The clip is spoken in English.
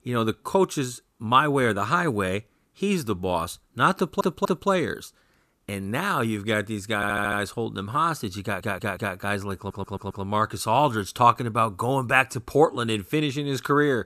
you know, the coach is my way or the highway. He's the boss, not the players. And now you've got these guys holding him hostage. you got guys like Lamarcus Aldridge talking about going back to Portland and finishing his career